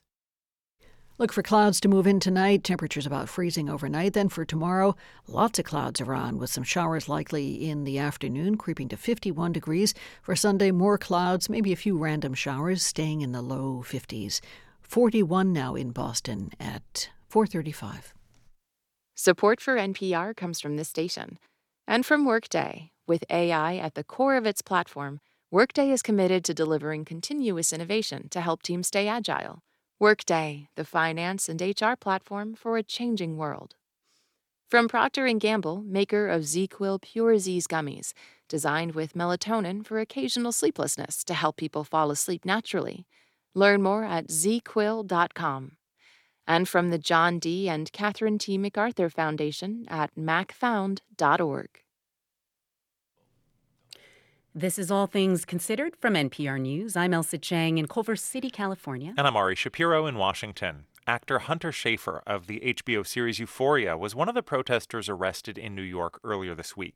Look for clouds to move in tonight. Temperatures about freezing overnight. Then for tomorrow, lots of clouds are on, with some showers likely in the afternoon, creeping to 51 degrees. For Sunday, more clouds, maybe a few random showers, staying in the low 50s. 41 now in Boston at. 435. Support for NPR comes from this station and from Workday. With AI at the core of its platform, Workday is committed to delivering continuous innovation to help teams stay agile. Workday, the finance and HR platform for a changing world. From Procter & Gamble, maker of ZQuil Pure Z's gummies, designed with melatonin for occasional sleeplessness to help people fall asleep naturally. Learn more at zquil.com. And from the John D. and Catherine T. MacArthur Foundation at macfound.org. This is All Things Considered from NPR News. I'm Elsa Chang in Culver City, California. And I'm Ari Shapiro in Washington. Actor Hunter Schaefer of the HBO series Euphoria was one of the protesters arrested in New York earlier this